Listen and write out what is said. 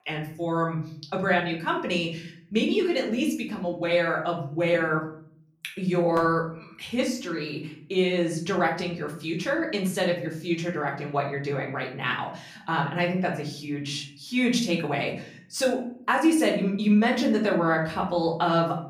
and form a brand new company maybe you can at least become aware of where your history is directing your future instead of your future directing what you're doing right now um, and i think that's a huge huge takeaway so as you said, you, you mentioned that there were a couple of